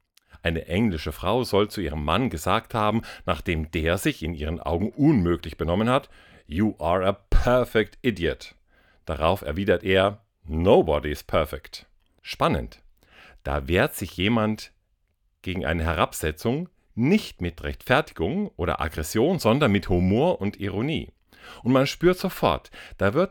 Eine englische Frau soll zu ihrem Mann gesagt haben, nachdem der sich in ihren Augen unmöglich benommen hat, You are a perfect idiot. Darauf erwidert er, Nobody's perfect. Spannend. Da wehrt sich jemand gegen eine Herabsetzung, nicht mit Rechtfertigung oder Aggression, sondern mit Humor und Ironie. Und man spürt sofort, da wird